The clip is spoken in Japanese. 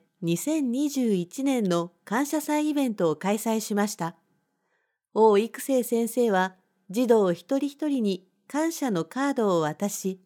2021年の感謝祭イベントを開催しました。王育成先生は児童一人一人に感謝のカードを渡し